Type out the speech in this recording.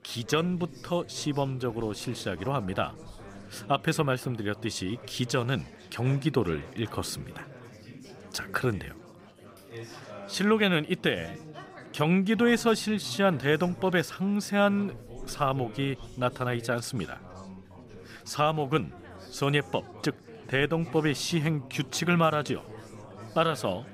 기전부터 시범적으로 실시하기로 합니다. 앞에서 말씀드렸듯이 기전은 경기도를 읽었습니다. 자, 그런데요. 실록에는 이때 경기도에서 실시한 대동법의 상세한 사목이 나타나 있지 않습니다. 사목은 선예법, 즉, 대동법의 시행 규칙을 말하죠. 따라서